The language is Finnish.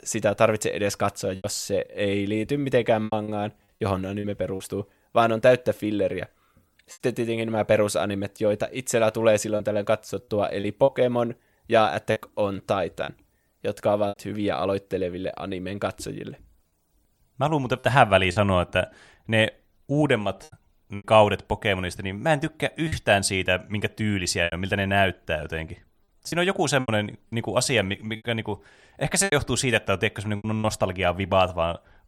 sitä tarvitse edes katsoa, jos se ei liity mitenkään mangaan, johon anime perustuu, vaan on täyttä filleriä. Sitten tietenkin nämä perusanimet, joita itsellä tulee silloin tällä katsottua, eli Pokemon ja Attack on Titan, jotka ovat hyviä aloitteleville animen katsojille. Mä haluan muuten tähän väliin sanoa, että ne uudemmat niin kaudet Pokemonista, niin mä en tykkää yhtään siitä, minkä tyylisiä ne on, miltä ne näyttää jotenkin. Siinä on joku semmoinen niin asia, mikä niin kuin, ehkä se johtuu siitä, että on tehty nostalgiaa vaan